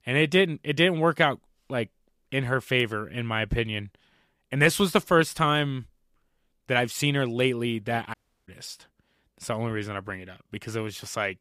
and it didn't it didn't work out like in her favor in my opinion and this was the first time that I've seen her lately, that noticed. It's the only reason I bring it up because it was just